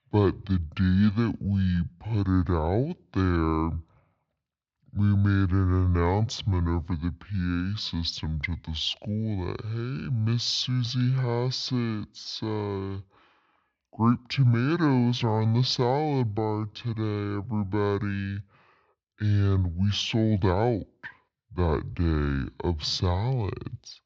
but the day that we put it out there we made an announcement over the PA system to the school that, hey, Miss Susie Hassett's uh, grape tomatoes are on the salad bar today, everybody. And we sold out that day of salads.